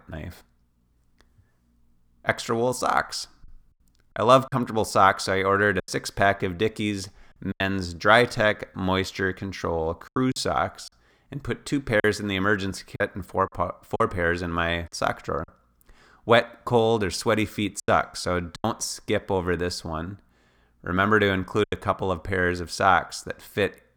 knife. Extra wool socks. I love comfortable socks, so I ordered a six pack of Dickie's Men's Dry Tech Moisture Control Crew socks and put two pairs in the emergency kit and four, pa- four pairs in my sock drawer. Wet, cold, or sweaty feet suck, so don't skip over this one. Remember to include a couple of pairs of socks that fit